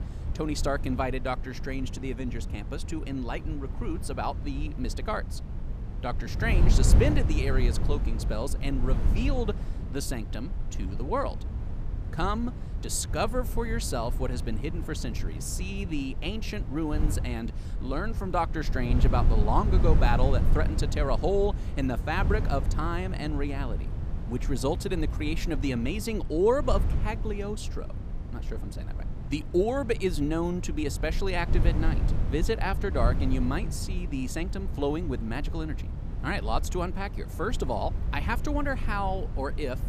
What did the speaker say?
Tony Stark invited Dr. Strange to the Avengers campus to enlighten recruits about the mystic arts. Dr. Strange suspended the area's cloaking spells and revealed the sanctum to the world. Come, discover for yourself what has been hidden for centuries. See the ancient ruins and learn from Dr. Strange about the long ago battle that threatened to tear a hole in the fabric of time and reality, which resulted in the creation of the amazing Orb of Cagliostro. I'm not sure if I'm saying that right. The orb is known to be especially active at night. Visit after dark and you might see the sanctum flowing with magical energy. All right, lots to unpack here. First of all, I have to wonder how or if